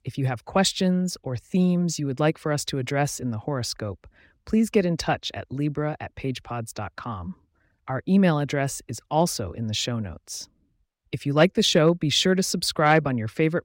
If you have questions or themes you would like for us to address in the horoscope, please get in touch at Libra at pagepods.com. Our email address is also in the show notes. If you like the show, be sure to subscribe on your